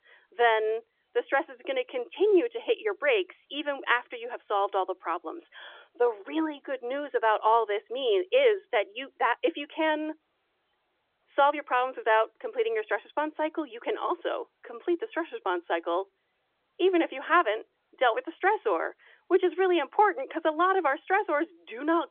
then the stress is going to continue to hit your brakes even after you have solved all the problems. The really good news about all this mean is that you that if you can solve your problems without completing your stress response cycle, you can also complete the stress response cycle even if you haven't dealt with the stressor, which is really important because a lot of our stressors do not